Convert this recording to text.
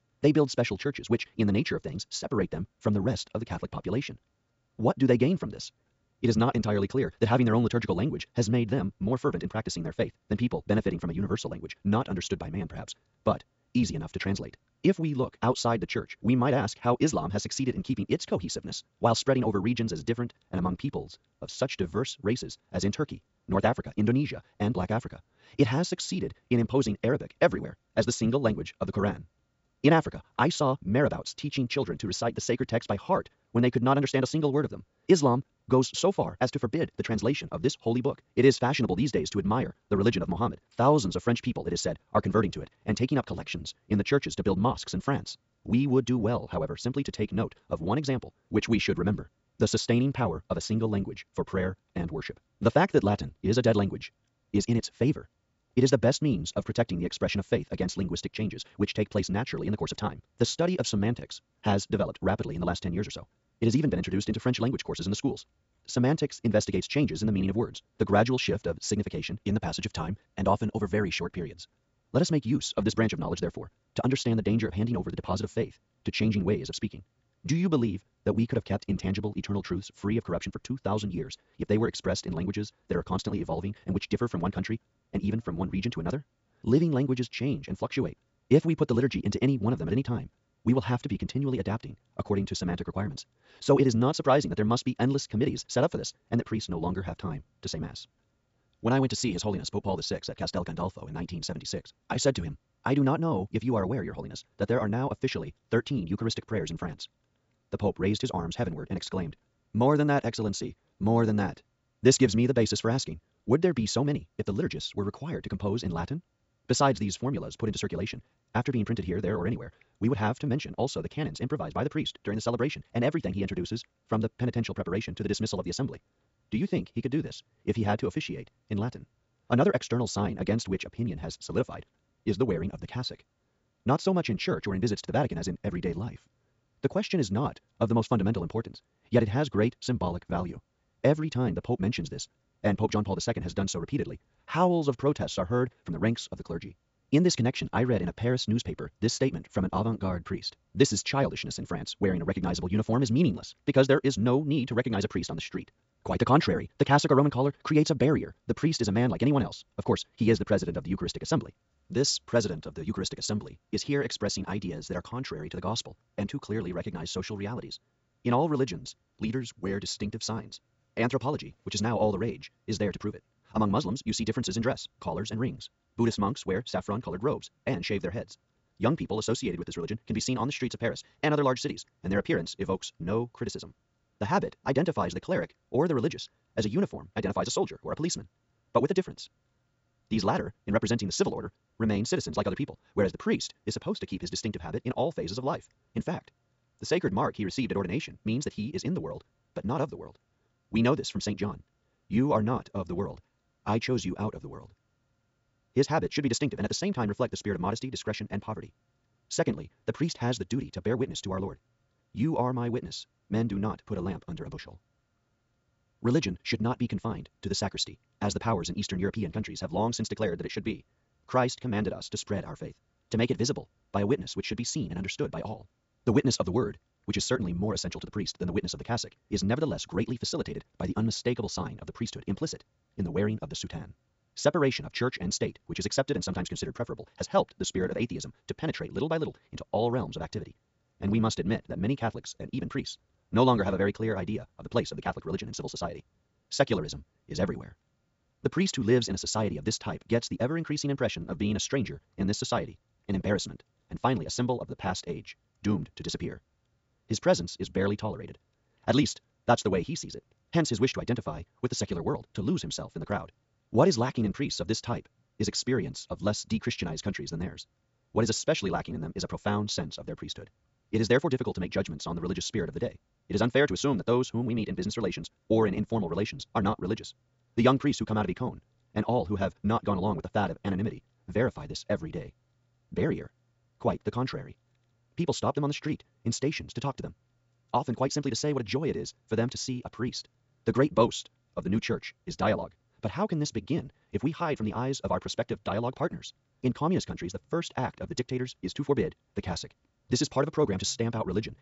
They build special churches, which, in the nature of things, separate them from the rest of the Catholic population. What do they gain from this? It is not entirely clear that having their own liturgical language has made them more fervent in practicing their faith than people benefiting from a universal language, not understood by man, perhaps, but easy enough to translate. If we look outside the church, we might ask how Islam has succeeded in keeping its cohesiveness while spreading over regions as different and among peoples of such diverse races as in Turkey, North Africa, Indonesia, and Black Africa. It has succeeded in imposing Arabic everywhere as the single language of the Koran. In Africa, I saw Marabouts teaching children to recite the sacred text by heart when they could not understand a single word of them. Islam goes so far as to forbid the translation of this holy book. It is fashionable these days to admire the religion of Muhammad. Thousands of French people, it is said, are converting to it and taking up collections in the churches to build mosques in France. We would do well, however, simply to take note of one example which we should remember, the sustaining power of a single language for prayer and worship. The fact that Latin is a dead language is in its favor. It is the best means of protecting the expression of faith against linguistic changes which take place naturally in the course of time. The study of semantics has developed rapidly in the last ten years or so. It has even been introduced into French language courses in the schools. Semantics investigates changes in the meaning of words, the gradual shift of signification in the passage of time, and often over very short periods. Let us make use of this branch of knowledge, therefore, to understand the danger of handing over the deposit of faith to changing ways of speaking. Do you believe? That we could have kept intangible, eternal truths free of corruption for two thousand years if they were expressed in languages that are constantly evolving and which differ from one country and even from one region to another? Living languages change and fluctuate. If we put the liturgy into any one of them at any time, we will have to be continually adapting according to semantic requirements. So it is not surprising that there must be endless committees set up for this and that priests no longer have time to say Mass. When I went to see His Holiness Pope Paul VI at Castel Gandolfo in 1976, I said to him, I do not know if you are aware, Your Holiness, that there are now officially 13 Eucharistic prayers in France. The Pope raised his arms heavenward and exclaimed, More than that, Excellency. More than that. This gives me the basis for asking would there be so many if the liturgists were required to compose in Latin? Besides these formulas put into circulation, after being printed here, there, or anywhere, we would have to mention also the canons improvised by the priest during the celebration and everything he introduces, from the penitential preparation to the dismissal of the assembly. Do you think he could do this? If he had to officiate in Latin. Another external sign against which opinion has solidified is the wearing of the cassock. Not so much in church or in visits to the Vatican as in everyday life. The question is not of the most fundamental importance, yet it has great symbolic value. Every time the Pope mentions this, and Pope John Paul II has done so repeatedly, Howls of protests are heard from the ranks of the clergy. In this connection, I read in a Paris newspaper this statement from an avant garde priest This is childishness in France. Wearing a recognizable uniform is meaningless because there is no need to recognize a priest on the street. Quite the contrary. The cassock or Roman collar creates a barrier. The priest is a man like anyone else. Of course, he is the president of the Eucharistic Assembly. This president of the Eucharistic Assembly is here expressing ideas that are contrary to the gospel and too clearly recognize social realities. In all religions, leaders wear distinctive signs. Anthropology, which is now all the rage, is there to prove it. Among Muslims, you see differences in dress, collars and rings. Buddhist monks wear saffron-colored robes and shave their heads. Young people associated with this religion can be seen on the streets of Paris and other large cities, and their appearance evokes no criticism. The habit identifies the cleric or the religious as a uniform identifies a soldier or a policeman, but with a difference. These latter, in representing the civil order, remain citizens like other people, whereas the priest is supposed to keep his distinctive habit in all phases of life. In fact, the sacred mark he received at ordination means that he is in the world, but not of the world. We know this from St. John You are not of the world. I chose you out of the world. His habits should be distinctive and at the same time reflect the spirit of modesty, discretion, and poverty. Secondly, the priest has the duty to bear witness to our Lord You are my witness. Men do not put a lamp under a bushel. Religion should not be confined to the sacristy, as the powers in Eastern European countries have long since declared that it should be. Christ commanded us to spread our faith, to make it visible by a witness which should be seen and understood by all. The witness of the Word, which is certainly more essential to the priest than the witness of the cassock, is nevertheless greatly facilitated by the unmistakable sign of the priesthood implicit in the wearing of the soutane. Separation of church and state, which is accepted and sometimes considered preferable, has helped the spirit of atheism to penetrate little by little into all realms of activity. And we must admit that many Catholics, and even priests, no longer have a very clear idea of the place of the Catholic religion in civil society. Secularism is everywhere. The priest who lives in a society of this type gets the ever-increasing impression of being a stranger in this society, an embarrassment, and finally a symbol of the past age, doomed to disappear. His presence is barely tolerated. At least, that's the way he sees it. Hence his wish to identify with the secular world, to lose himself in the crowd. What is lacking in priests of this type is experience of less de Christianized countries than theirs. What is especially lacking in them is a profound sense of their priesthood. It is therefore difficult to make judgments on the religious spirit of the day. It is unfair to assume that those whom we meet in business relations or in informal relations are not religious. The young priests who come out of Econ and all who have not gone along with the fad of anonymity verify this every day. Barrier. Quite the contrary. People stop them on the street, in stations, to talk to them, often quite simply to say what a joy it is for them to see a priest. The great boast of the new church is dialogue, but how can this begin if we hide from the eyes of our prospective dialogue partners? In communist countries, the first act of the dictators is to forbid the cassock this is part of a programme to stamp out religion